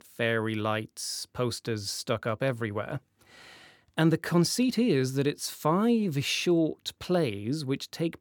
fairy lights, posters stuck up everywhere. And the conceit is that it's five short plays which take